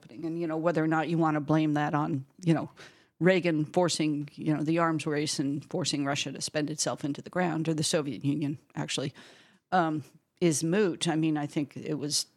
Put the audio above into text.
and you know whether or not you want to blame that on you know Reagan forcing you know the arms race and forcing Russia to spend itself into the ground or the Soviet Union actually um, is moot. I mean I think it was